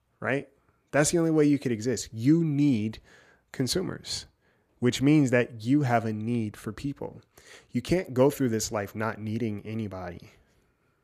right? That's the only way you could exist. You need consumers which means that you have a need for people you can't go through this life not needing anybody